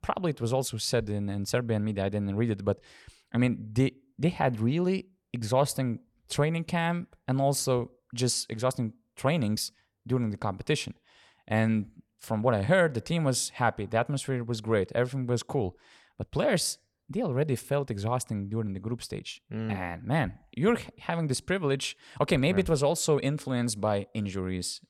probably it was also said in, in Serbian media, I didn't read it, but I mean, they, they had really exhausting training camp and also just exhausting trainings during the competition. And from what I heard, the team was happy, the atmosphere was great, everything was cool. But players, they already felt exhausting during the group stage, mm. and man, you're h- having this privilege. Okay, maybe right. it was also influenced by injuries,